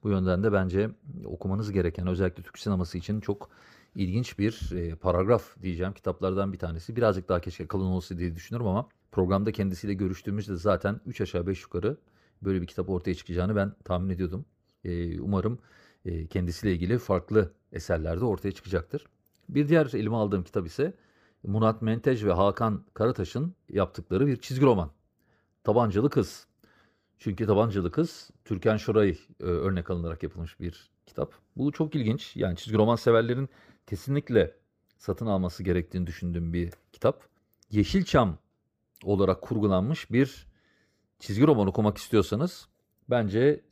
Bu yönden de bence okumanız gereken özellikle Türk sineması için çok İlginç bir paragraf diyeceğim kitaplardan bir tanesi. Birazcık daha keşke kalın olsaydı diye düşünürüm ama programda kendisiyle görüştüğümüzde zaten 3 aşağı 5 yukarı böyle bir kitap ortaya çıkacağını ben tahmin ediyordum. Umarım kendisiyle ilgili farklı eserler de ortaya çıkacaktır. Bir diğer elime aldığım kitap ise Munat Mentej ve Hakan Karataş'ın yaptıkları bir çizgi roman. Tabancalı Kız. Çünkü Tabancalı Kız Türkan Şoray örnek alınarak yapılmış bir Kitap. Bu çok ilginç. Yani çizgi roman severlerin kesinlikle satın alması gerektiğini düşündüğüm bir kitap. Yeşilçam olarak kurgulanmış bir çizgi roman okumak istiyorsanız bence